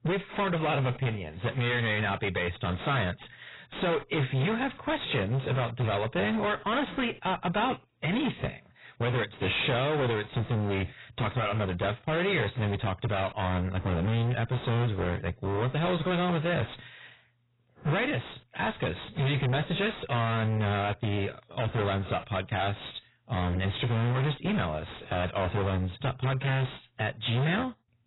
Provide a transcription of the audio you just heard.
We've formed a lot of opinions that may or may not be based on science. So if you have questions about developing or honestly uh, about anything, whether it's the show, whether it's something we talked about on another dev party or something we talked about on like one of the main episodes where, like, well, what the hell is going on with this? Write us, ask us. You know, you can message us on uh, at the podcast. On Instagram, or just email us at authorlens.podcast at gmail.